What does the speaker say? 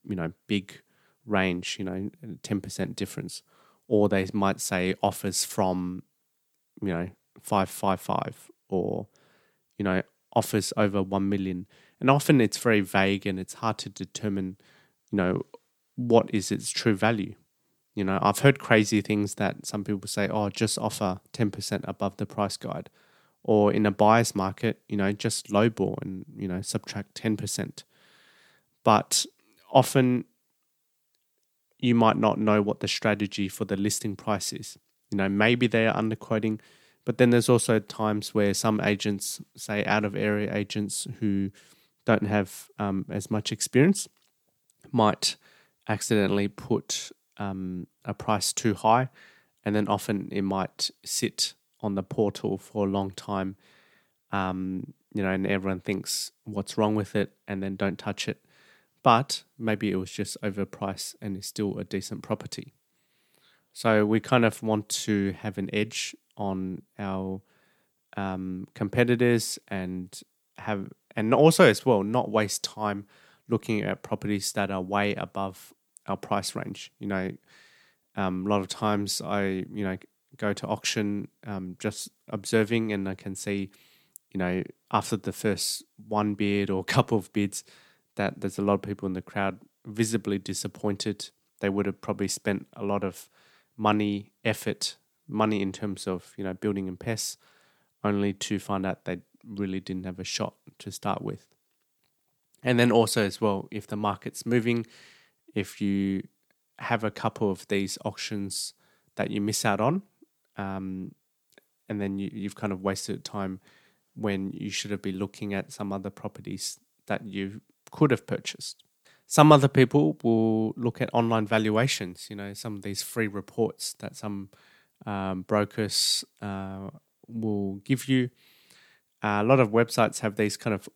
you know, big range, you know, 10% difference. Or they might say offers from, you know, 555 or, you know, offers over 1 million. And often it's very vague and it's hard to determine, you know, what is its true value? you know I've heard crazy things that some people say oh just offer 10% above the price guide or in a buyer's market, you know just low ball and you know subtract 10%. But often you might not know what the strategy for the listing price is. you know maybe they are underquoting but then there's also times where some agents say out of area agents who don't have um, as much experience might, accidentally put um a price too high and then often it might sit on the portal for a long time um you know and everyone thinks what's wrong with it and then don't touch it but maybe it was just overpriced and it's still a decent property so we kind of want to have an edge on our um competitors and have and also as well not waste time looking at properties that are way above our price range, you know, um, a lot of times I, you know, go to auction, um, just observing, and I can see, you know, after the first one bid or couple of bids, that there's a lot of people in the crowd visibly disappointed. They would have probably spent a lot of money, effort, money in terms of you know building and pests, only to find out they really didn't have a shot to start with. And then also as well, if the market's moving. If you have a couple of these auctions that you miss out on, um, and then you, you've kind of wasted time when you should have been looking at some other properties that you could have purchased. Some other people will look at online valuations, you know, some of these free reports that some um, brokers uh, will give you. Uh, a lot of websites have these kind of